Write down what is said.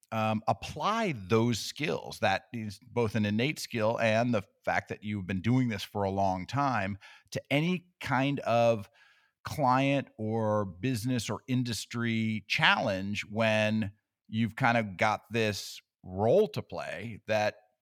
Um, apply those skills, that is both an innate skill and the fact that you've been doing this for a long time, to any kind of client or business or industry challenge when you've kind of got this role to play that